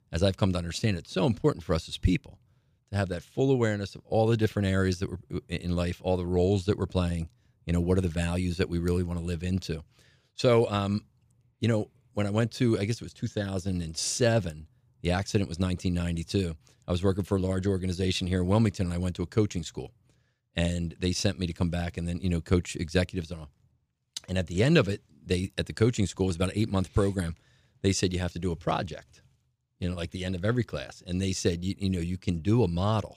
as i've come to understand it, it's so important for us as people to have that full awareness of all the different areas that we in life all the roles that we're playing you know what are the values that we really want to live into so um you know when i went to i guess it was 2007 the accident was nineteen ninety two. I was working for a large organization here in Wilmington, and I went to a coaching school, and they sent me to come back. And then you know, coach executives on. And, and at the end of it, they at the coaching school it was about an eight month program. They said you have to do a project, you know, like the end of every class, and they said you, you know you can do a model.